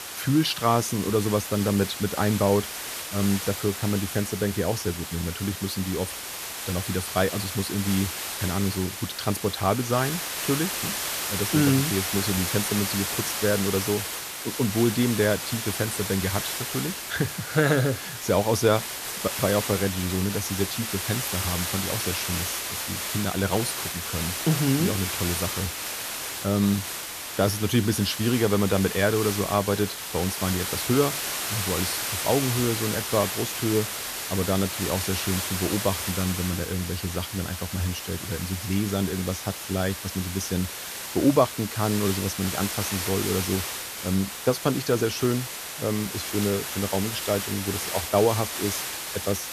Fühlstraßen oder sowas dann damit mit einbaut ähm, dafür kann man die Fensterbänke auch sehr gut nehmen natürlich müssen die oft dann auch wieder frei also es muss irgendwie, keine Ahnung, so gut transportabel sein natürlich, ne? dass man mm. sagt, okay, jetzt müssen die Fenstermünzen geputzt werden oder so. Und, und wohl dem, der tiefe Fensterbänke hat, natürlich. Ist ja auch aus der war ja auch bei Regie so, ne? dass sie sehr tiefe Fenster haben, fand ich auch sehr schön, dass, dass die Kinder alle rausgucken können. Mm-hmm. Finde ich auch eine tolle Sache. Ähm. Das ist es natürlich ein bisschen schwieriger, wenn man da mit Erde oder so arbeitet. Bei uns waren die etwas höher. Immer so alles auf Augenhöhe, so in etwa Brusthöhe. Aber da natürlich auch sehr schön zu beobachten dann, wenn man da irgendwelche Sachen dann einfach mal hinstellt oder in so Gläsern irgendwas hat vielleicht, was man so ein bisschen beobachten kann oder so, was man nicht anfassen soll oder so. Das fand ich da sehr schön. Ist für eine, für eine Raumgestaltung, wo das auch dauerhaft ist, etwas